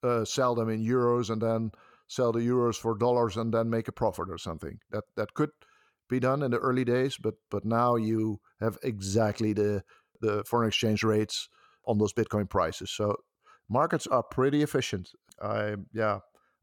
Uh, sell them in euros and then sell the euros for dollars and then make a profit or something. That that could be done in the early days, but but now you have exactly the the foreign exchange rates on those Bitcoin prices. So markets are pretty efficient. I yeah